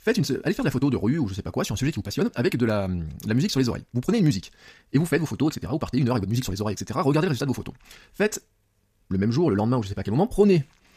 Faites une, allez faire de la photo de rue ou je ne sais pas quoi sur un sujet qui vous passionne avec de la, de la musique sur les oreilles. Vous prenez une musique et vous faites vos photos, etc. Ou partez une heure avec votre musique sur les oreilles, etc. Regardez le résultat de vos photos. Faites le même jour, le lendemain ou je ne sais pas à quel moment, prenez